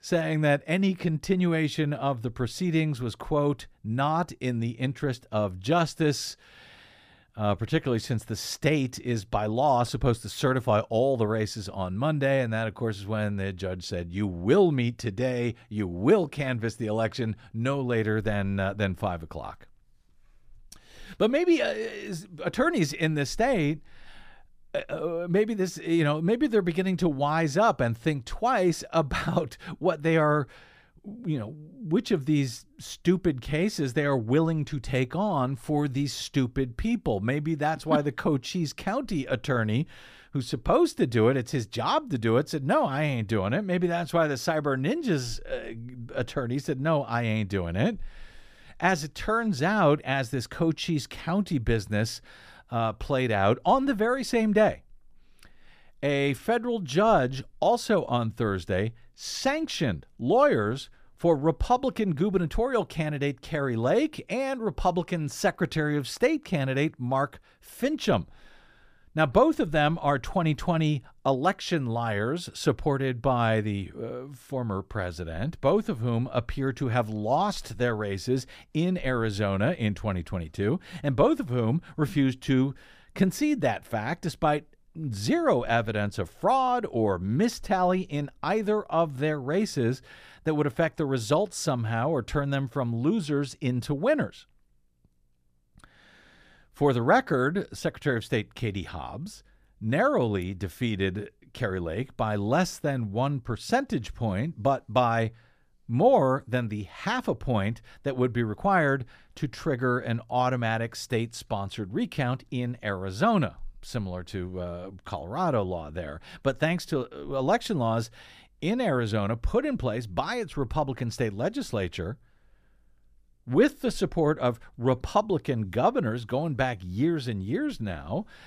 saying that any continuation of the proceedings was "quote not in the interest of justice," uh, particularly since the state is by law supposed to certify all the races on Monday, and that of course is when the judge said, "You will meet today. You will canvass the election no later than uh, than five o'clock." But maybe uh, attorneys in this state. Uh, maybe this you know maybe they're beginning to wise up and think twice about what they are you know which of these stupid cases they are willing to take on for these stupid people maybe that's why the cochise county attorney who's supposed to do it it's his job to do it said no i ain't doing it maybe that's why the cyber ninjas uh, attorney said no i ain't doing it as it turns out as this cochise county business uh, played out on the very same day. A federal judge also on Thursday sanctioned lawyers for Republican gubernatorial candidate Carrie Lake and Republican secretary of state candidate Mark Fincham. Now, both of them are 2020 election liars supported by the uh, former president, both of whom appear to have lost their races in Arizona in 2022, and both of whom refused to concede that fact despite zero evidence of fraud or mistally in either of their races that would affect the results somehow or turn them from losers into winners. For the record, Secretary of State Katie Hobbs narrowly defeated Kerry Lake by less than one percentage point, but by more than the half a point that would be required to trigger an automatic state sponsored recount in Arizona, similar to uh, Colorado law there. But thanks to election laws in Arizona put in place by its Republican state legislature, with the support of Republican governors going back years and years now,